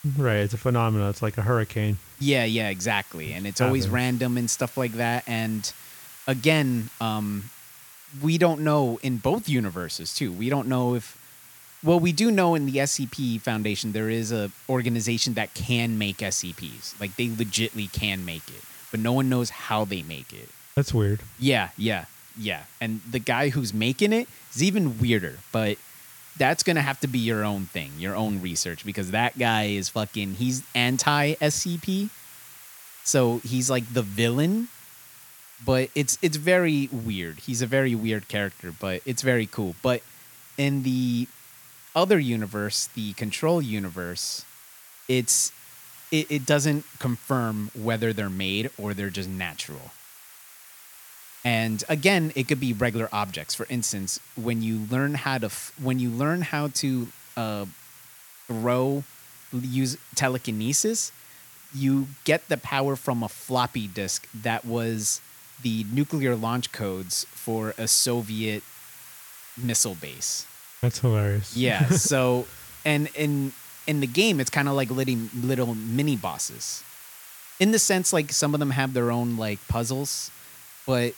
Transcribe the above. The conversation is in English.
Right. It's a phenomenon. It's like a hurricane. Yeah, yeah, exactly. Which and it's happens. always random and stuff like that. And again, um, we don't know in both universes too. We don't know if well, we do know in the SCP Foundation there is a organization that can make SCPs. Like they legitly can make it, but no one knows how they make it. That's weird. Yeah, yeah. Yeah, and the guy who's making it is even weirder, but that's gonna have to be your own thing, your own research because that guy is fucking he's anti-SCP. So he's like the villain, but it's it's very weird. He's a very weird character, but it's very cool. But in the other universe, the control universe, it's it, it doesn't confirm whether they're made or they're just natural and again it could be regular objects for instance when you learn how to f- when you learn how to throw uh, use telekinesis you get the power from a floppy disk that was the nuclear launch codes for a soviet missile base that's hilarious yeah so and in in the game it's kind of like little little mini bosses in the sense like some of them have their own like puzzles but